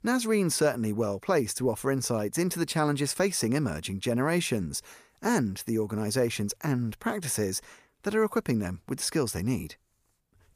Nazreen's certainly well placed to offer insights into the challenges facing emerging generations and the organizations and practices that are equipping them with the skills they need.